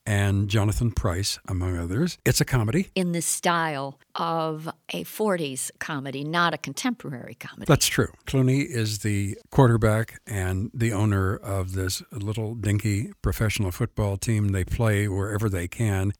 and Jonathan Price, among others, it's a comedy. In the style. Of a 40s comedy, not a contemporary comedy. That's true. Clooney is the quarterback and the owner of this little dinky professional football team. They play wherever they can,